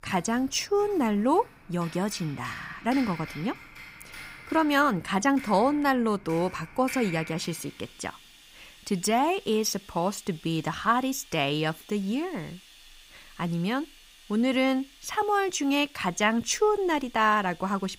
가장 추운 날로 여겨진다라는 거거든요 그러면 가장 더운 날로도 바꿔서 이야기하실 수 있겠죠. Today is supposed to be the hottest day of the year. 아니면, 오늘은 3월 중에 가장 추운 날이다 라고 하고